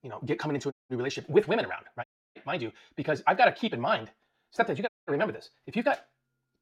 you know, get coming into a new relationship with women around, right? Mind you. Because I've got to keep in mind, stepdad, you got to remember this. If you've got